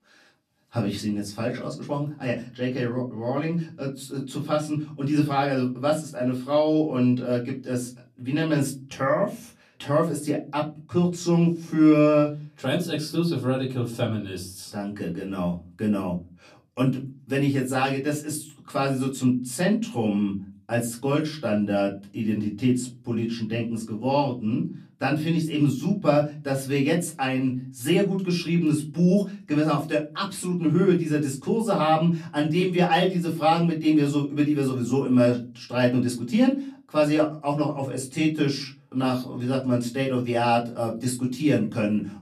Habe ich Sie jetzt falsch ausgesprochen? Ah ja, JK Rawling äh, zu, zu fassen. Und diese Frage, also was ist eine Frau und äh, gibt es, wie nennt wir es, TERF? TERF ist die Abkürzung für Trans-Exclusive Radical Feminists. Danke, genau, genau. Und. Wenn ich jetzt sage, das ist quasi so zum Zentrum als Goldstandard identitätspolitischen Denkens geworden, dann finde ich es eben super, dass wir jetzt ein sehr gut geschriebenes Buch gewissermaßen auf der absoluten Höhe dieser Diskurse haben, an dem wir all diese Fragen, mit denen wir so, über die wir sowieso immer streiten und diskutieren, quasi auch noch auf ästhetisch nach, wie sagt man, State of the Art äh, diskutieren können.